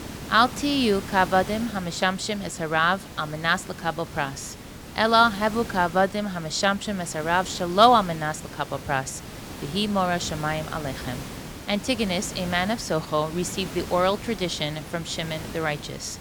Altiyu kavadim hamshamshim esharav amnaslo kabpras. Ella havukavadim hamshamshim esharav shlowa manaslo kabpras. Vehi mora Shemayim alechem. Antigonus a man of Socho received the oral tradition from Shimon the righteous.